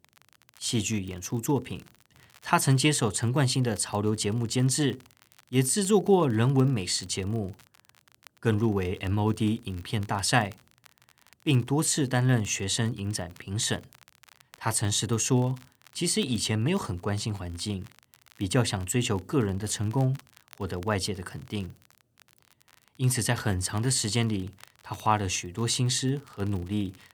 、戏剧演出作品。他曾接手陈冠希的潮流节目监制，也制作过人文美食节目，更入围 MOD 影片大赛，并多次担任学生影展评审。他诚实的说：“其实以前没有很关心环境，比较想追求个人的成功，获得外界的肯定。因此，在很长的时间里。”他花了许多心思和努力